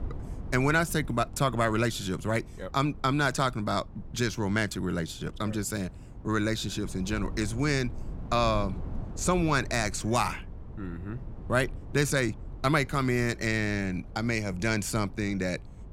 and when I think about, talk about relationships, right? Yep. I'm I'm not talking about just romantic relationships. Yep. I'm just saying relationships in general is when uh, someone asks why, mm-hmm. right? They say I might come in and I may have done something that.